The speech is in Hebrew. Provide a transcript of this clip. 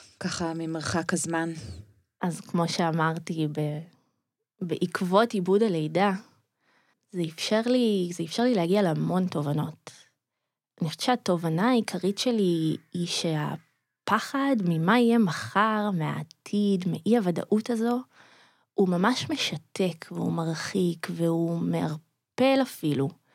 ככה, ממרחק הזמן? אז כמו שאמרתי ב... בעקבות עיבוד הלידה, זה אפשר לי, זה אפשר לי להגיע להמון תובנות. אני חושבת שהתובנה העיקרית שלי היא שהפחד ממה יהיה מחר, מהעתיד, מאי הוודאות הזו, הוא ממש משתק, והוא מרחיק, והוא מערפל אפילו.